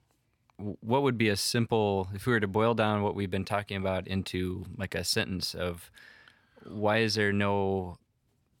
What would be a simple, if we were to boil down what we've been talking about into like a sentence of why is there no